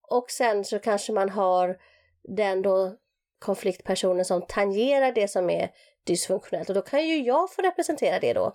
Och sen så kanske man har den då konfliktpersonen som tangerar det som är dysfunktionellt. Och då kan ju jag få representera det då.